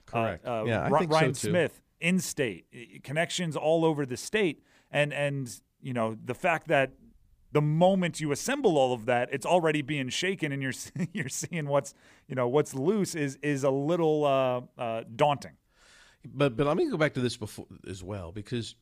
correct. Uh, uh, yeah, I R- think Ryan so too. Smith in state, connections all over the state. And, and you know, the fact that, the moment you assemble all of that, it's already being shaken, and you're you're seeing what's you know what's loose is is a little uh, uh, daunting. But but let me go back to this before as well because